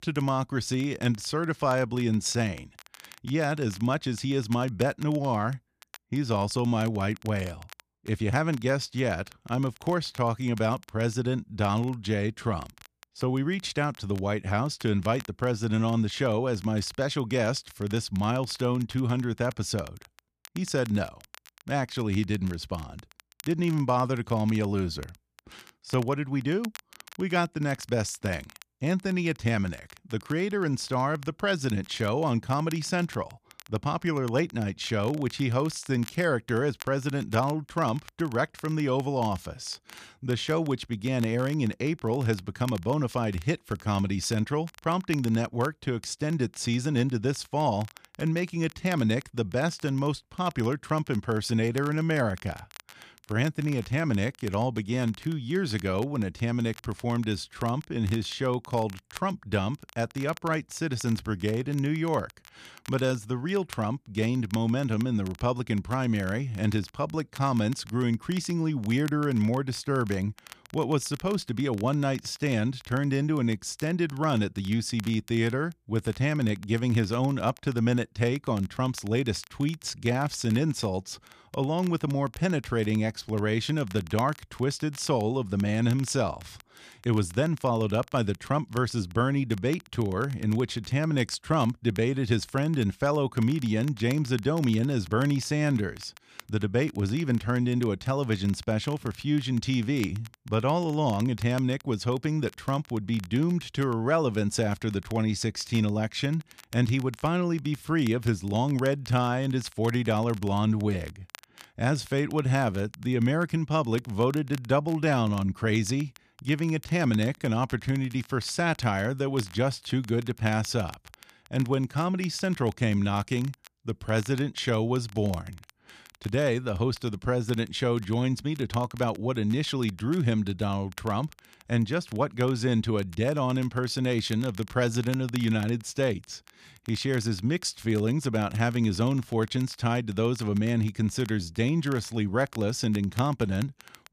to democracy, and certifiably insane. Yet, as much as he is my bete noir, he's also my white whale. If you haven't guessed yet, I'm of course talking about President Donald J. Trump. So, we reached out to the White House to invite the president on the show as my special guest for this milestone 200th episode. He said no. Actually, he didn't respond. Didn't even bother to call me a loser. So, what did we do? We got the next best thing Anthony Atamanik, the creator and star of The President Show on Comedy Central. The popular late night show, which he hosts in character as President Donald Trump, direct from the Oval Office. The show, which began airing in April, has become a bona fide hit for Comedy Central, prompting the network to extend its season into this fall and making a Tamanic the best and most popular Trump impersonator in America. For Anthony Atamanik, it all began two years ago when Atamanik performed as Trump in his show called Trump Dump at the Upright Citizens Brigade in New York. But as the real Trump gained momentum in the Republican primary and his public comments grew increasingly weirder and more disturbing, what was supposed to be a one night stand turned into an extended run at the UCB Theater, with Atamanik giving his own up to the minute take on Trump's latest tweets, gaffes, and insults. Along with a more penetrating exploration of the dark, twisted soul of the man himself, it was then followed up by the Trump versus Bernie debate tour, in which Etamnick's Trump debated his friend and fellow comedian James Adomian as Bernie Sanders. The debate was even turned into a television special for Fusion TV. But all along, Etamnick was hoping that Trump would be doomed to irrelevance after the 2016 election, and he would finally be free of his long red tie and his forty-dollar blonde wig as fate would have it the american public voted to double down on crazy giving a tamanick an opportunity for satire that was just too good to pass up and when comedy central came knocking the president show was born Today, the host of the President Show joins me to talk about what initially drew him to Donald Trump and just what goes into a dead on impersonation of the President of the United States. He shares his mixed feelings about having his own fortunes tied to those of a man he considers dangerously reckless and incompetent,